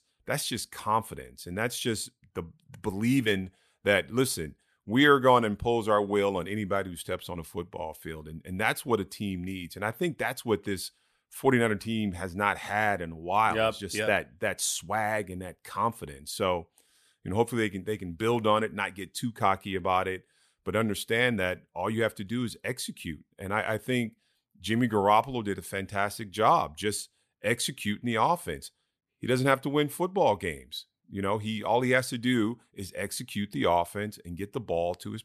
that's just confidence and that's just the believing that listen we are going to impose our will on anybody who steps on a football field. And, and that's what a team needs. And I think that's what this 49er team has not had in a while. Yep, it's just yep. that, that swag and that confidence. So, you know, hopefully they can they can build on it, not get too cocky about it, but understand that all you have to do is execute. And I, I think Jimmy Garoppolo did a fantastic job just executing the offense. He doesn't have to win football games. You know, he, all he has to do is execute the offense and get the ball to his